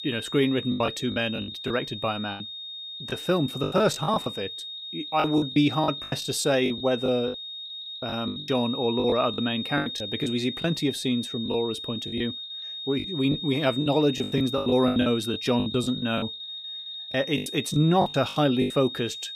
you know, screen written by two men and directed by a man. The film, for the first half of it, I would be hard pressed to say whether um, John or Laura are the main character, because we see plenty of scenes from Laura's point of view. We we we have knowledge of things that Laura knows that John doesn't know. It's it's not a highly focused